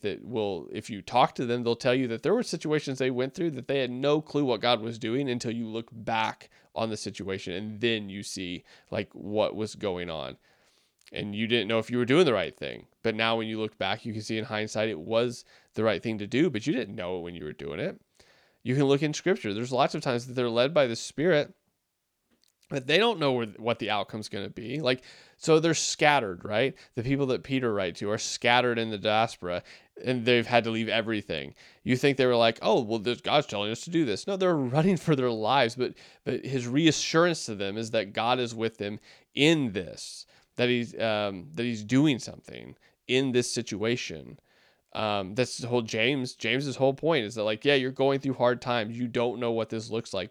that will, if you talk to them, they'll tell you that there were situations they went through that they had no clue what God was doing until you look back on the situation and then you see like what was going on. And you didn't know if you were doing the right thing. But now when you look back, you can see in hindsight it was the right thing to do, but you didn't know it when you were doing it. You can look in scripture, there's lots of times that they're led by the Spirit. But they don't know where, what the outcome's going to be, like so they're scattered, right? The people that Peter writes to are scattered in the diaspora, and they've had to leave everything. You think they were like, oh, well, God's telling us to do this? No, they're running for their lives. But, but his reassurance to them is that God is with them in this, that he's um, that he's doing something in this situation. That's um, the whole James. James's whole point is that like, yeah, you're going through hard times. You don't know what this looks